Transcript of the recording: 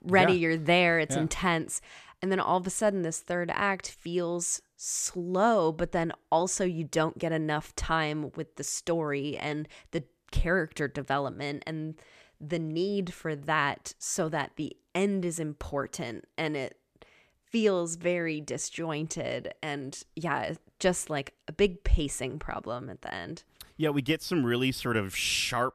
Ready. Yeah. You're there. It's yeah. intense, and then all of a sudden, this third act feels slow. But then also, you don't get enough time with the story and the character development and. The need for that, so that the end is important, and it feels very disjointed, and yeah, just like a big pacing problem at the end. Yeah, we get some really sort of